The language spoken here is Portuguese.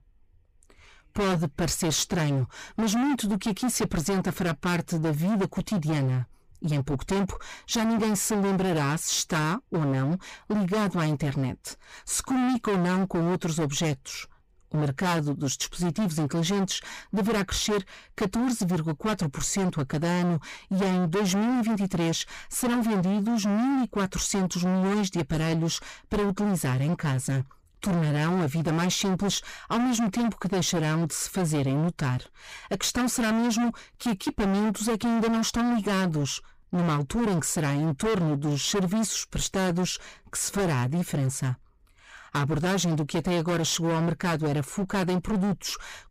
Pode parecer estranho, mas muito do que aqui se apresenta fará parte da vida cotidiana. E em pouco tempo já ninguém se lembrará se está ou não ligado à internet, se comunica ou não com outros objetos. O mercado dos dispositivos inteligentes deverá crescer 14,4% a cada ano e, em 2023, serão vendidos 1.400 milhões de aparelhos para utilizar em casa. Tornarão a vida mais simples, ao mesmo tempo que deixarão de se fazerem notar. A questão será mesmo que equipamentos é que ainda não estão ligados, numa altura em que será em torno dos serviços prestados que se fará a diferença. A abordagem do que até agora chegou ao mercado era focada em produtos,